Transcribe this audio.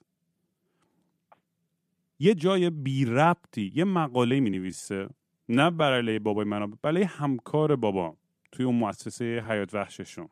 یه جای بی ربطی یه مقاله می نویسه نه برای بابای من برای همکار بابا توی اون مؤسسه حیات وحششون